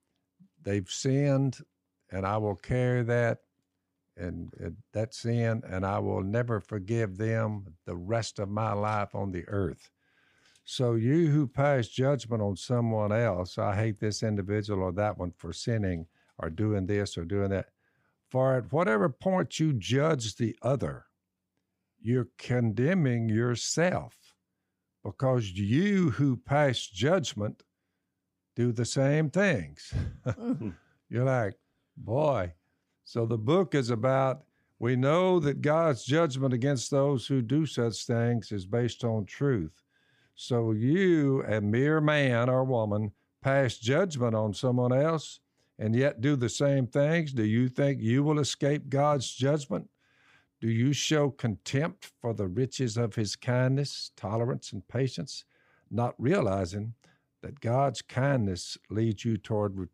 they've sinned and I will carry that and uh, that sin and I will never forgive them the rest of my life on the earth. So, you who pass judgment on someone else, I hate this individual or that one for sinning or doing this or doing that. For at whatever point you judge the other, you're condemning yourself because you who pass judgment do the same things. mm-hmm. You're like, boy. So, the book is about we know that God's judgment against those who do such things is based on truth. So you a mere man or woman pass judgment on someone else and yet do the same things do you think you will escape God's judgment do you show contempt for the riches of his kindness tolerance and patience not realizing that God's kindness leads you toward